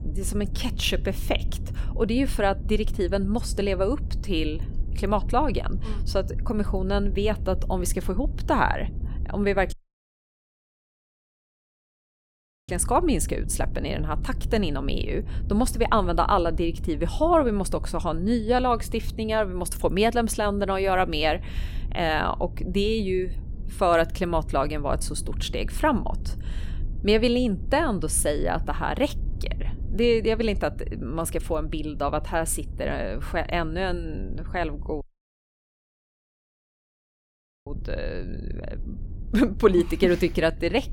det är som en catch-up-effekt och det är ju för att direktiven måste leva upp till klimatlagen mm. så att kommissionen vet att om vi ska få ihop det här, om vi verkligen ska minska utsläppen i den här takten inom EU, då måste vi använda alla direktiv vi har och vi måste också ha nya lagstiftningar. Vi måste få medlemsländerna att göra mer eh, och det är ju för att klimatlagen var ett så stort steg framåt. Men jag vill inte ändå säga att det här räcker. Det, jag vill inte att man ska få en bild av att här sitter en själv, ännu en självgod eh, politiker och tycker att det